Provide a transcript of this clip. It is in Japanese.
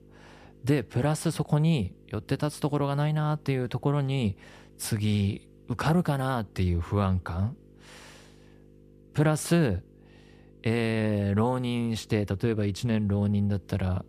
。で、プラスそこに寄って立つところがないなっていうところに次、次受かるかなっていう不安感。プラス、えー、浪人して、例えば一年浪人だったら、